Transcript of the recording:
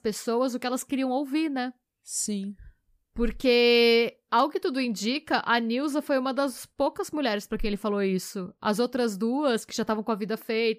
pessoas o que elas queriam ouvir, né? Sim. Porque, ao que tudo indica, a Nilza foi uma das poucas mulheres pra quem ele falou isso. As outras duas que já estavam com a vida